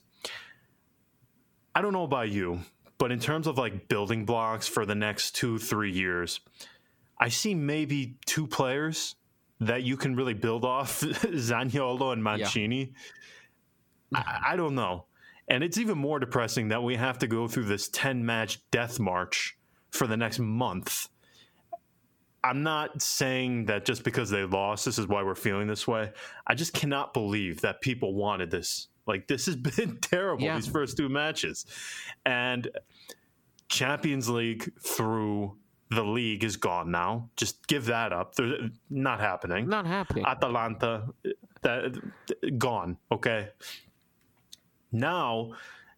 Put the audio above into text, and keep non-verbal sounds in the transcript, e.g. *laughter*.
I don't know about you, but in terms of like building blocks for the next two, three years, I see maybe two players that you can really build off *laughs* Zaniolo and Mancini. Yeah. I, I don't know. And it's even more depressing that we have to go through this 10 match death march for the next month. I'm not saying that just because they lost, this is why we're feeling this way. I just cannot believe that people wanted this. Like, this has been *laughs* terrible, yeah. these first two matches. And Champions League through the league is gone now just give that up They're not happening not happening atalanta that, gone okay now